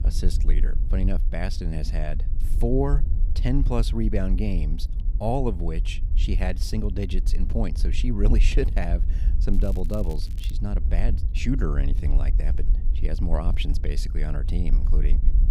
assist leader. Funny enough, Bastin has had four 10-plus rebound games, all of which she had single digits in points. So she really should have some double doubles. She's not a bad shooter or anything like that, but she has more options basically on her team, including